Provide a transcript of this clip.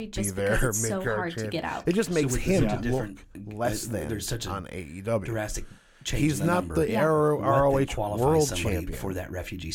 be their mid card champion? It just makes him look less than on AEW. He's not the ROH world champion,